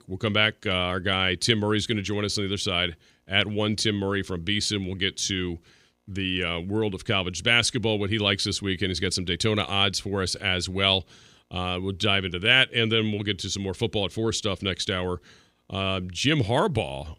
We'll come back. Uh, our guy Tim Murray is going to join us on the other side at one. Tim Murray from Beeson. We'll get to the uh, world of college basketball, what he likes this week, and he's got some Daytona odds for us as well. Uh, we'll dive into that, and then we'll get to some more football at four stuff next hour. Uh, Jim Harbaugh